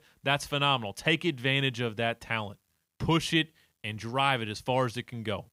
that's phenomenal. Take advantage of that talent, push it, and drive it as far as it can go.